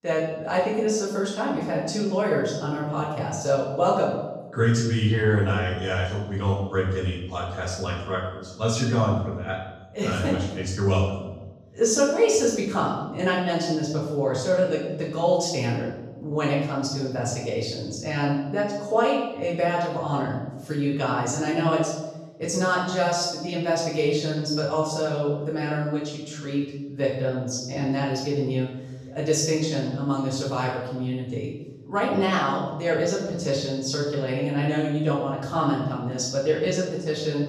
that I think this is the first time we've had two lawyers on our podcast. So, welcome. Great to be here. And I, yeah, I hope we don't break any podcast length records unless you're going for that, uh, in which case you're welcome. So, Grace has become, and I mentioned this before, sort of the, the gold standard when it comes to investigations. And that's quite a badge of honor for you guys. And I know it's, it's not just the investigations, but also the manner in which you treat victims. And that has given you a distinction among the survivor community. Right now, there is a petition circulating, and I know you don't want to comment on this, but there is a petition